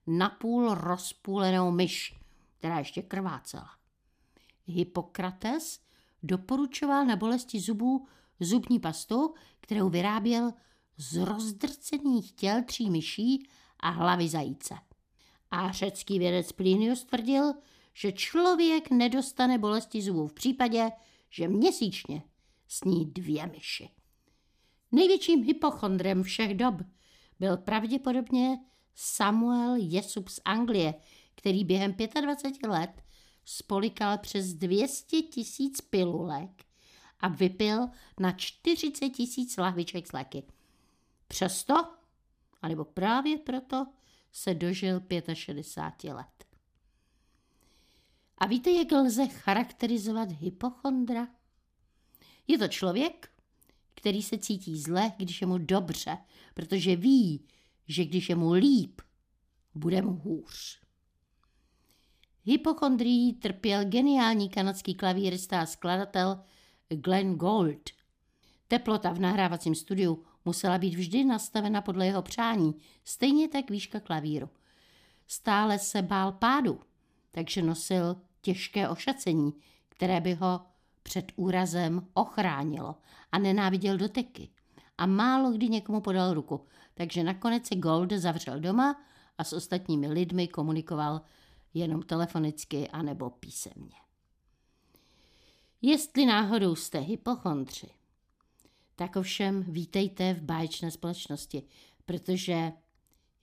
napůl rozpůlenou myš, která ještě krvácela. Hippokrates doporučoval na bolesti zubů zubní pastu, kterou vyráběl z rozdrcených těl tří myší a hlavy zajíce. A řecký vědec Plinius tvrdil, že člověk nedostane bolesti zubů v případě, že měsíčně sní dvě myši. Největším hypochondrem všech dob byl pravděpodobně Samuel Jesup z Anglie, který během 25 let spolikal přes 200 tisíc pilulek a vypil na 40 tisíc lahviček z léky. Přesto, anebo právě proto, se dožil 65 let. A víte, jak lze charakterizovat hypochondra? Je to člověk, který se cítí zle, když je mu dobře, protože ví, že když je mu líp, bude mu hůř. Hypochondrií trpěl geniální kanadský klavírista a skladatel Glenn Gould. Teplota v nahrávacím studiu musela být vždy nastavena podle jeho přání, stejně tak výška klavíru. Stále se bál pádu, takže nosil těžké ošacení, které by ho před úrazem ochránilo a nenáviděl doteky. A málo kdy někomu podal ruku. Takže nakonec se Gold zavřel doma a s ostatními lidmi komunikoval jenom telefonicky anebo písemně. Jestli náhodou jste hypochondři, tak ovšem vítejte v báječné společnosti, protože